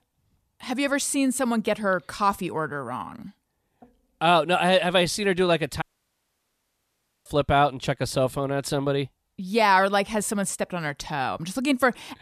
Have you ever seen someone get her coffee order wrong? Oh no. I, have I seen her do like a Tyra flip out and check a cell phone at somebody? Yeah, or like has someone stepped on her toe. I'm just looking for